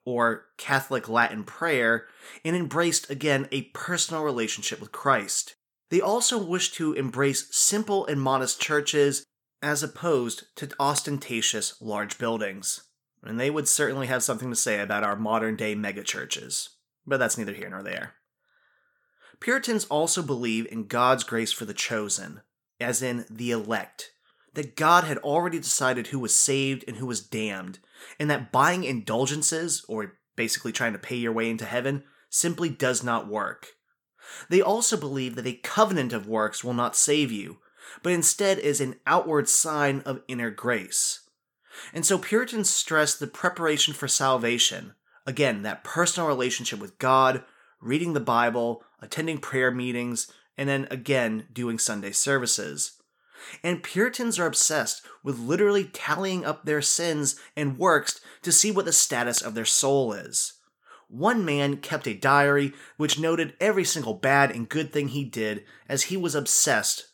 or Catholic Latin prayer, and embraced, again, a personal relationship with Christ. They also wished to embrace simple and modest churches as opposed to ostentatious large buildings. And they would certainly have something to say about our modern day megachurches, but that's neither here nor there. Puritans also believe in God's grace for the chosen, as in the elect, that God had already decided who was saved and who was damned. And that buying indulgences, or basically trying to pay your way into heaven, simply does not work. They also believe that a covenant of works will not save you, but instead is an outward sign of inner grace. And so Puritans stress the preparation for salvation, again, that personal relationship with God, reading the Bible, attending prayer meetings, and then again doing Sunday services. And Puritans are obsessed with literally tallying up their sins and works to see what the status of their soul is. One man kept a diary which noted every single bad and good thing he did as he was obsessed